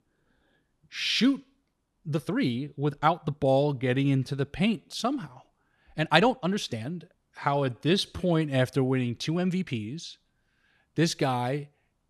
shoot the 3 without the ball getting into the paint somehow. And I don't understand how at this point after winning two MVPs, this guy